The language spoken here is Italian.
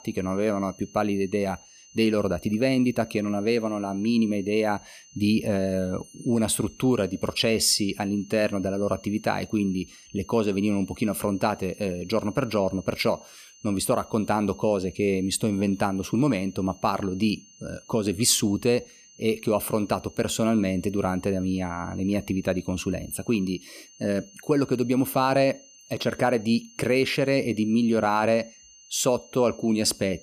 che non avevano la più pallida idea dei loro dati di vendita, che non avevano la minima idea di eh, una struttura di processi all'interno della loro attività e quindi le cose venivano un pochino affrontate eh, giorno per giorno. Perciò non vi sto raccontando cose che mi sto inventando sul momento, ma parlo di eh, cose vissute. E che ho affrontato personalmente durante la mia, le mie attività di consulenza. Quindi eh, quello che dobbiamo fare è cercare di crescere e di migliorare sotto alcuni